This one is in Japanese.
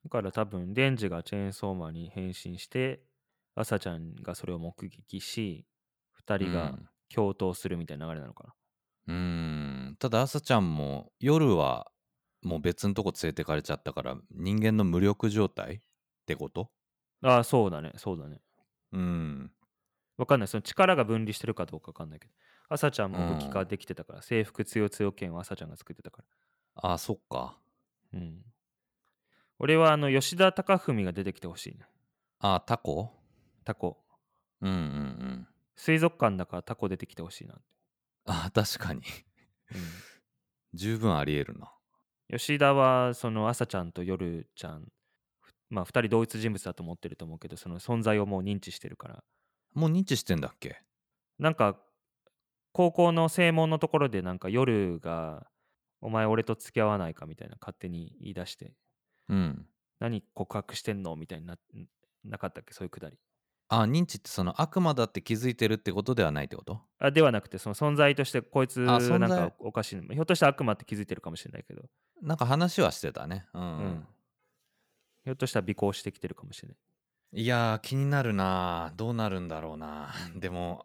うん。だから多分、デンジがチェーンソーマーに変身して、アサちゃんがそれを目撃し、二人が共闘するみたいな流れなのかな。うん、うんただアサちゃんも夜はもう別のとこ連れていかれちゃったから、人間の無力状態ってことああ、そうだね、そうだね。うん。分かんない、その力が分離してるかどうか分かんないけど。朝ちゃんも武器化できてたから、うん、制服強強剣は朝ちゃんが作ってたからあ,あそっか、うん、俺はあの吉田貴文が出てきてほしいなあ,あタコタコうんうん、うん、水族館だからタコ出てきてほしいなてあ,あ確かに十分あり得るな吉田はその朝ちゃんと夜ちゃんまあ二人同一人物だと思ってると思うけどその存在をもう認知してるからもう認知してんだっけなんか高校の正門のところでなんか夜が「お前俺と付き合わないか?」みたいな勝手に言い出して「うん、何告白してんの?」みたいにな,なかったっけそういうくだりああ認知ってその悪魔だって気づいてるってことではないってことあではなくてその存在としてこいつなんかおかしいひょっとしたら悪魔って気づいてるかもしれないけどなんか話はしてたね、うんうんうん、ひょっとしたら尾行してきてるかもしれないいやー気になるなどうなるんだろうなでも